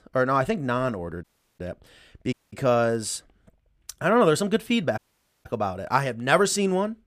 Or no, I think non-ordered it. Because, I don't know, there's some good feedback about it. I have never seen one.